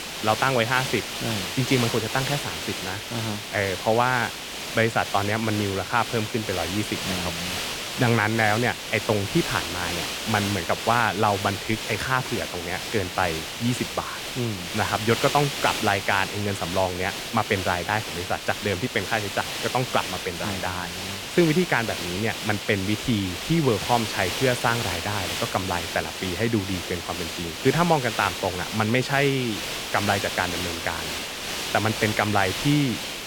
เราตั้งไว 50, ้ห0ิจริงๆมันควรจะตั้งแค่30นะ,อะเอเพราะว่าบริษัทตอนเนี้ยมันมีมูลค่าเพิ่มขึ้นไป120นะร2อยิบแล้วดังนั้นแล้วเนี่ยไอตรงที่ผ่านมาเนี่ยมันเหมือนกับว่าเราบันทึกไอค่าเผื่อตรงเนี้ยเกินไป20บาทนะครับยศก็ต้องกลับรายการไอเงินสำรองเนี้ยมาเป็นรายได้ของบริษัทจากเดิมที่เป็นค่าใช้จ่ายก็ต้องกลับมาเป็นรายได้ซึ่งวิธีการแบบนี้เนี่ยมันเป็นวิธีที่เวิร์คอมใช้เพื่อสร้างรายได้และก็กําไรแต่ละปีให้ดูดีเกินความเป็นจริงคือถ้ามองกันตามตรงอ่ะมันไม่ใช่กาไรจากการดําเนินการเลยแต่มันเป็นกําไรที่